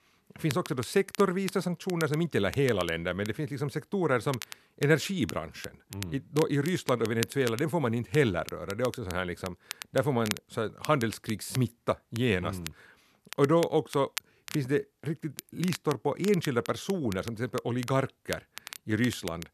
det finns också då sektorvisa sanktioner som inte gäller hela länder, men det finns liksom sektorer som energibranschen. Mm. Då I Ryssland och Venezuela, den får man inte heller röra. Det är också så här liksom, där får man så här handelskrigssmitta genast. Mm. Och då också finns det riktigt listor på enskilda personer, som till exempel oligarker i Ryssland.